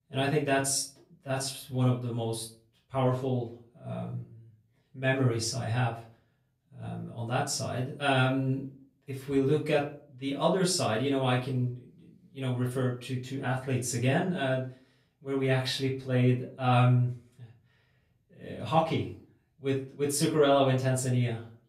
and i think that's that's one of the most powerful um, memories i have um, on that side, um, if we look at the other side, you know, I can, you know, refer to two athletes again, uh, where we actually played um, uh, hockey with with Zuccarello in Tanzania